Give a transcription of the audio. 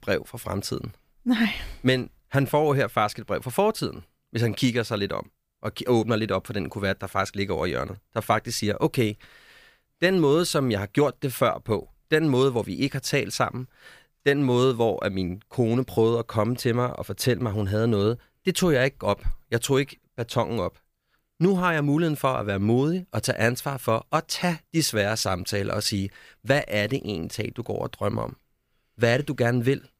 brev fra fremtiden. Nej. Men han får jo her faktisk et brev fra fortiden, hvis han kigger sig lidt om, og åbner lidt op for den kuvert, der faktisk ligger over hjørnet, der faktisk siger, okay, den måde, som jeg har gjort det før på, den måde, hvor vi ikke har talt sammen, den måde, hvor at min kone prøvede at komme til mig og fortælle mig, at hun havde noget, det tog jeg ikke op. Jeg tog ikke batongen op. Nu har jeg muligheden for at være modig og tage ansvar for at tage de svære samtaler og sige, hvad er det egentlig du går og drømmer om? Hvad er det, du gerne vil?